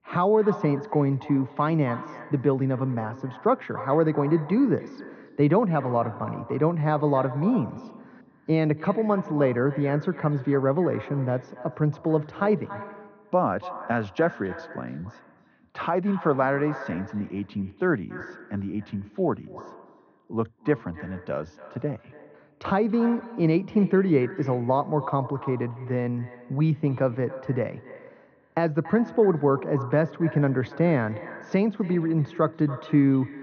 how are the saints going to finance the building of a massive structure? How are they going to do this? They don't have a lot of money, they don't have a lot of means. And a couple months later, the answer comes via revelation that's a principle of tithing. But as Jeffrey explains, tithing for Latter day Saints in the 1830s and the 1840s looked different than it does today. Tithing in 1838 is a lot more complicated than we think of it today. As the principle would work as best we can understand, saints would be instructed to